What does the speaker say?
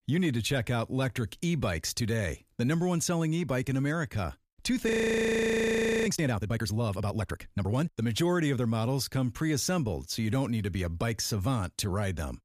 You need to check out Electric E Bikes today, the number one selling e bike in America. Two things stand out that bikers love about Lectric. Number one, the majority of their models come pre assembled, so you don't need to be a bike savant to ride them.